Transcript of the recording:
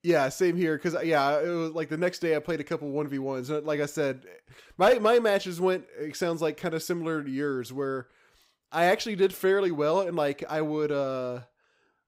yeah same here because yeah it was like the next day i played a couple 1v1s and, like i said my my matches went it sounds like kind of similar to yours where i actually did fairly well and like i would uh